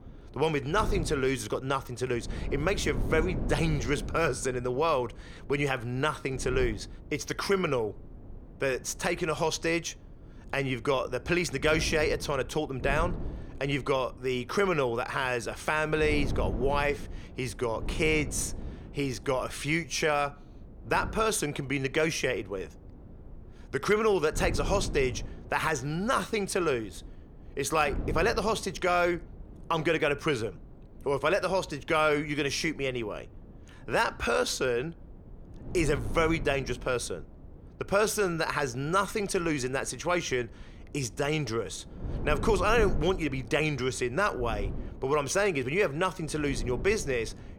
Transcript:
The one with nothing to lose has got nothing to lose. It makes you a very dangerous person in the world when you have nothing to lose. It's the criminal that's taken a hostage and you've got the police negotiator trying to talk them down. And you've got the criminal that has a family, he's got a wife, he's got kids, he's got a future. That person can be negotiated with. The criminal that takes a hostage. That has nothing to lose. It's like, if I let the hostage go, I'm gonna to go to prison. Or if I let the hostage go, you're gonna shoot me anyway. That person is a very dangerous person. The person that has nothing to lose in that situation is dangerous. Now, of course, I don't want you to be dangerous in that way. But what I'm saying is, when you have nothing to lose in your business,